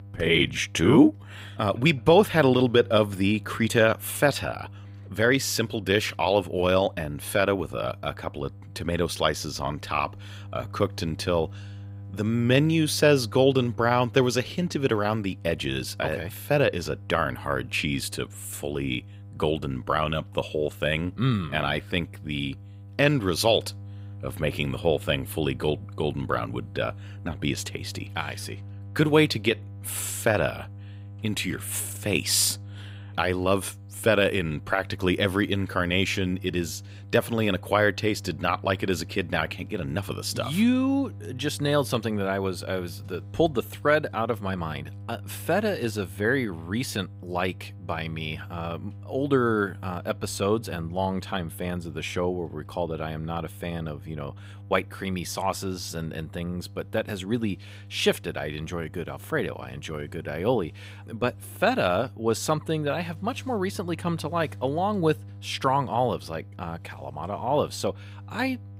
page two. Uh, we both had a little bit of the Krita feta, very simple dish: olive oil and feta with a, a couple of tomato slices on top, uh, cooked until. The menu says golden brown. There was a hint of it around the edges. Okay. Uh, feta is a darn hard cheese to fully golden brown up the whole thing. Mm. And I think the end result of making the whole thing fully gold, golden brown would uh, not be as tasty. Ah, I see. Good way to get feta into your face. I love feta. Feta in practically every incarnation. It is definitely an acquired taste. Did not like it as a kid. Now I can't get enough of the stuff. You just nailed something that I was, I was, that pulled the thread out of my mind. Uh, Feta is a very recent like by me. Um, older uh, episodes and longtime fans of the show will recall that I am not a fan of, you know, white, creamy sauces and, and things, but that has really shifted. I enjoy a good Alfredo. I enjoy a good aioli. But Feta was something that I have much more recently. Come to like along with strong olives like uh, Kalamata olives, so I